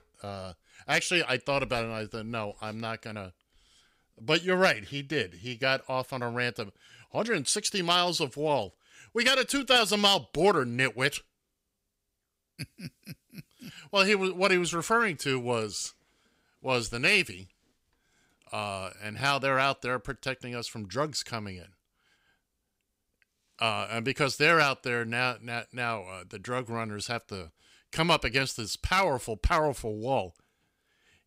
uh actually i thought about it and i said no i'm not gonna but you're right, he did. He got off on a rant of 160 miles of wall. We got a 2,000-mile border nitwit. well, he was, what he was referring to was was the Navy uh and how they're out there protecting us from drugs coming in. Uh and because they're out there now now now uh, the drug runners have to come up against this powerful powerful wall.